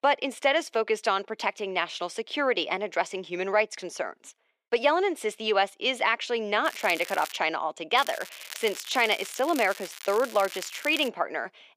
but instead is focused on protecting national security and addressing human rights concerns. But Yellen insists the U.S. is actually not trying to cut off China altogether, since China is still America's third largest trading partner,